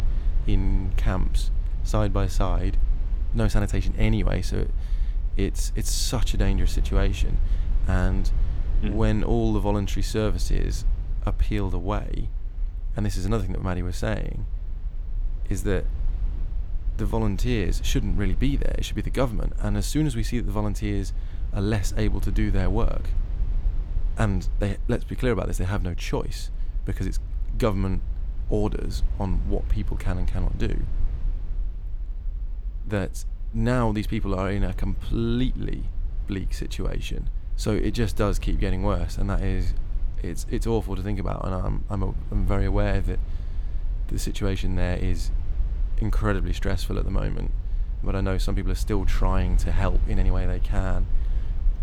in camps side by side with no sanitation anyway. So it, it's it's such a dangerous situation, and yeah. when all the voluntary services are peeled away, and this is another thing that Maddie was saying. Is that the volunteers shouldn't really be there, it should be the government, and as soon as we see that the volunteers are less able to do their work, and they let's be clear about this, they have no choice because it's government orders on what people can and cannot do that now these people are in a completely bleak situation, so it just does keep getting worse, and that is it's it's awful to think about, and i'm i'm am I'm very aware that. The situation there is incredibly stressful at the moment. But I know some people are still trying to help in any way they can.